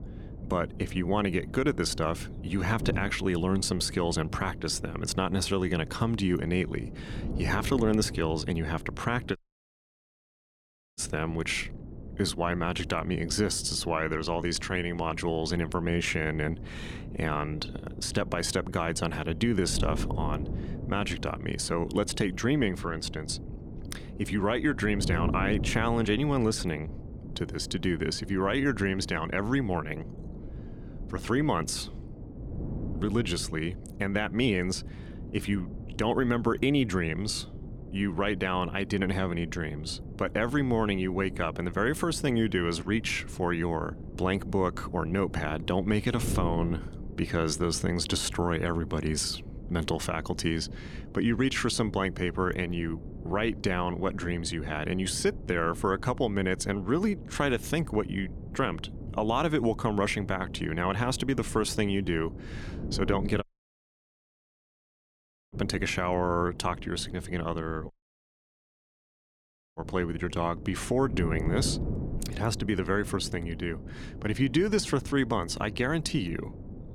but if you want to get good at this stuff you have to actually learn some skills and practice them it's not necessarily going to come to you innately you have to learn the skills and you have to practice them which is why magic.me exists is why there's all these training modules and information and and step-by-step guides on how to do this stuff on magic.me so let's take dreaming for instance if you write your dreams down i challenge anyone listening to this to do this if you write your dreams down every morning for 3 months religiously and that means if you don't remember any dreams you write down, I didn't have any dreams. But every morning you wake up, and the very first thing you do is reach for your blank book or notepad. Don't make it a phone because those things destroy everybody's mental faculties. But you reach for some blank paper and you write down what dreams you had. And you sit there for a couple minutes and really try to think what you dreamt a lot of it will come rushing back to you now it has to be the first thing you do so don't get up and take a shower or talk to your significant other or play with your dog before doing this it has to be the very first thing you do but if you do this for three months i guarantee you